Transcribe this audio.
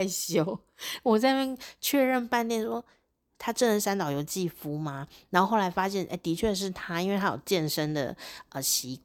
羞。我在那确认半天说。他真的三岛由纪夫吗？然后后来发现，哎，的确是他，因为他有健身的呃习